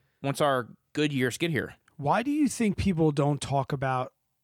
once our good years get here why do you think people don't talk about